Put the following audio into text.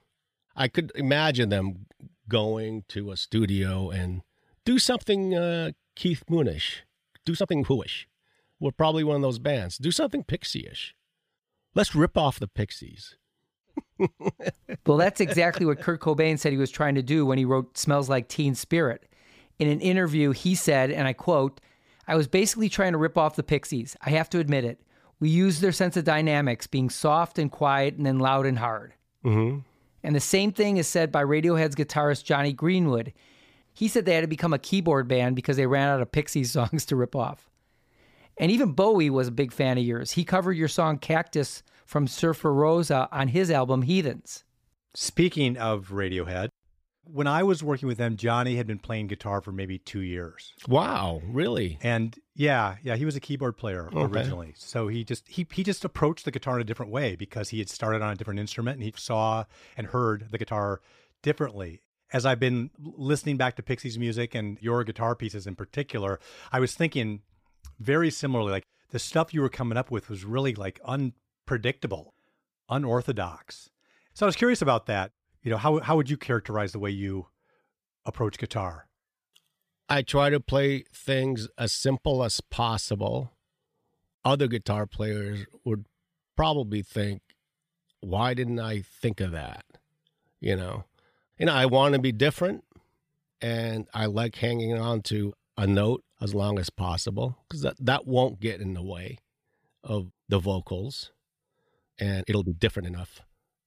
I could imagine them going to a studio and do something uh, Keith Moonish, do something whoish. We're probably one of those bands. Do something pixie ish. Let's rip off the pixies. well, that's exactly what Kurt Cobain said he was trying to do when he wrote Smells Like Teen Spirit. In an interview, he said, and I quote, I was basically trying to rip off the pixies. I have to admit it. We use their sense of dynamics, being soft and quiet and then loud and hard. Mm-hmm. And the same thing is said by Radiohead's guitarist Johnny Greenwood. He said they had to become a keyboard band because they ran out of pixies songs to rip off and even bowie was a big fan of yours he covered your song cactus from surfer rosa on his album heathens speaking of radiohead when i was working with them johnny had been playing guitar for maybe two years wow really and yeah yeah he was a keyboard player okay. originally so he just he, he just approached the guitar in a different way because he had started on a different instrument and he saw and heard the guitar differently as i've been listening back to pixie's music and your guitar pieces in particular i was thinking very similarly like the stuff you were coming up with was really like unpredictable unorthodox so i was curious about that you know how, how would you characterize the way you approach guitar i try to play things as simple as possible other guitar players would probably think why didn't i think of that you know you know i want to be different and i like hanging on to a note as long as possible because that, that won't get in the way of the vocals and it'll be different enough